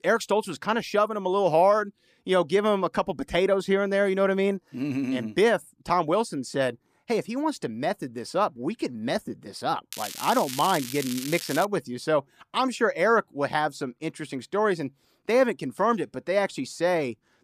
eric stoltz was kind of shoving him a little hard you know give him a couple potatoes here and there you know what i mean mm-hmm. and biff tom wilson said hey if he wants to method this up we could method this up like i don't mind getting mixing up with you so i'm sure eric will have some interesting stories and they haven't confirmed it but they actually say